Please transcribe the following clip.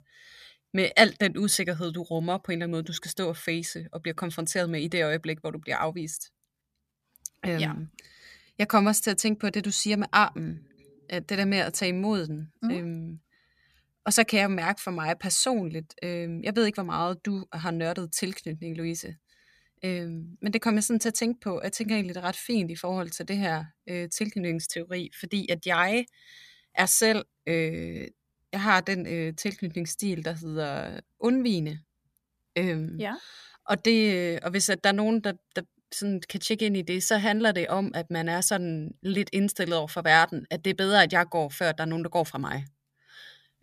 med alt den usikkerhed, du rummer på en eller anden måde, du skal stå og face og blive konfronteret med i det øjeblik, hvor du bliver afvist. Ja. Jeg kommer også til at tænke på det, du siger med armen. Det der med at tage imod den. Mm. Øhm, og så kan jeg mærke for mig personligt, øhm, jeg ved ikke, hvor meget du har nørdet tilknytning, Louise. Øhm, men det kommer sådan til at tænke på at tænker egentlig det er ret fint i forhold til det her øh, tilknytningsteori fordi at jeg er selv øh, jeg har den øh, tilknytningsstil der hedder undvigende øhm, ja. og, det, og hvis der er nogen der, der sådan kan tjekke ind i det så handler det om at man er sådan lidt indstillet over for verden at det er bedre at jeg går før der er nogen der går fra mig